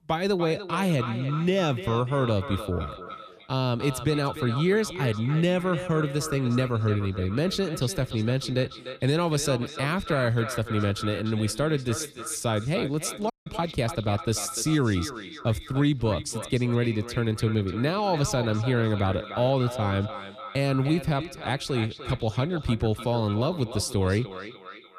by the way, I had never heard of before. Um, it's been out for years. I had never heard of this thing, never heard anybody mention it until Stephanie mentioned it. And then, all of a sudden, after I heard Stephanie mention it, and we started this decide, hey, let's launch a podcast about this series of three books. It's getting ready to turn into a movie. Now, all of a sudden, I'm hearing about it all the time. And we've helped actually a couple hundred people fall in love with the story.